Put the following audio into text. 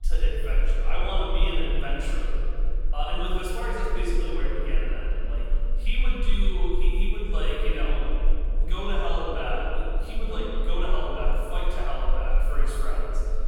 to adventure. I wanna be an adventurer. Uh, and with Vesparis, that's basically where it began and ended. Like he would do he he would like, you know go to hell and back. He would, like, go to hell and back, fight to hell and back for his friends.